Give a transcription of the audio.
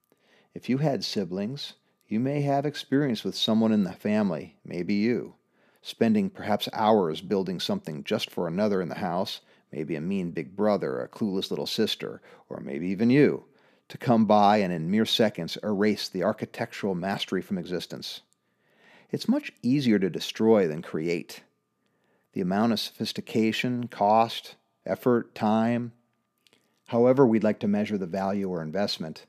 If you had siblings, you may have experience with someone in the family, maybe you, spending perhaps hours building something just for another in the house, maybe a mean big brother, a clueless little sister, or maybe even you. To come by and in mere seconds erase the architectural mastery from existence. It's much easier to destroy than create. The amount of sophistication, cost, effort, time however, we'd like to measure the value or investment